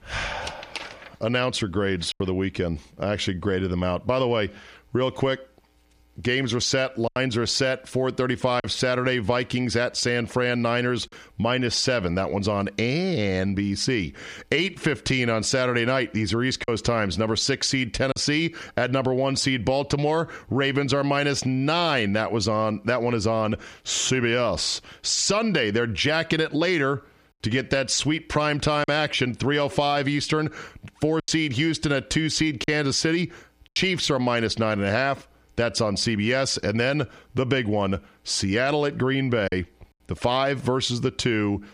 Announcer grades for the weekend. I actually graded them out. By the way, real quick, games are set, lines are set, 4:35 Saturday, Vikings at San Fran Niners. Minus seven, that one's on NBC. Eight fifteen on Saturday night, these are East Coast Times. Number six seed Tennessee. At number one seed Baltimore. Ravens are minus nine. That was on that one is on CBS. Sunday, they're jacking it later to get that sweet prime time action. Three hundred five Eastern, four seed Houston at two seed Kansas City. Chiefs are minus nine and a half. That's on CBS. And then the big one Seattle at Green Bay the five versus the two